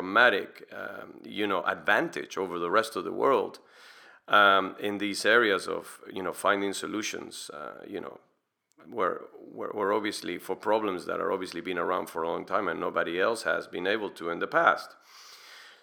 um, you know advantage over the rest of the world um, in these areas of you know finding solutions uh, you know where, where where obviously for problems that are obviously been around for a long time and nobody else has been able to in the past